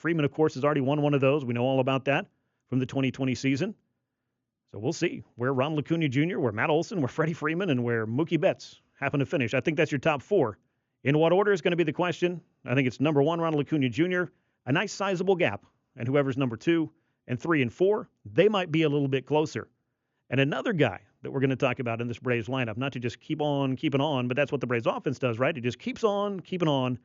Freeman, of course, has already won one of those. We know all about that from the 2020 season. So we'll see. We're Ron Lacuna Jr., we're Matt Olson, we're Freddie Freeman, and we're Mookie Betts. Happen to finish. I think that's your top four. In what order is going to be the question? I think it's number one, Ronald Acuna Jr., a nice sizable gap. And whoever's number two and three and four, they might be a little bit closer. And another guy that we're going to talk about in this Braves lineup, not to just keep on, keeping on, but that's what the Braves offense does, right? It just keeps on, keeping on,